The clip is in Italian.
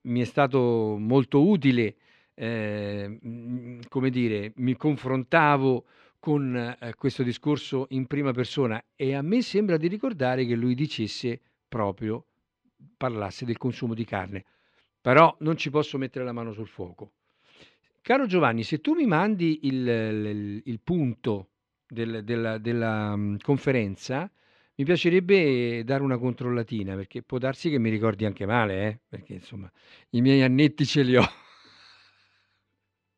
mi è stato molto utile. Eh, come dire mi confrontavo con questo discorso in prima persona e a me sembra di ricordare che lui dicesse proprio parlasse del consumo di carne però non ci posso mettere la mano sul fuoco caro Giovanni se tu mi mandi il, il, il punto del, della, della conferenza mi piacerebbe dare una controllatina perché può darsi che mi ricordi anche male eh? perché insomma i miei annetti ce li ho